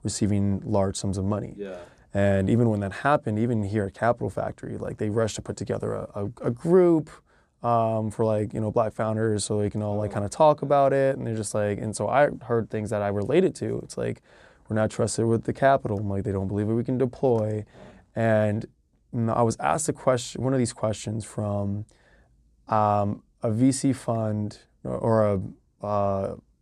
receiving large sums of money. Yeah. And even when that happened, even here at Capital Factory, like they rushed to put together a, a, a group um, for like you know black founders so they can all oh. like kind of talk about it and they're just like. And so I heard things that I related to. It's like. We're not trusted with the capital. Like they don't believe that we can deploy. And I was asked a question, one of these questions, from um, a VC fund or, or a, uh,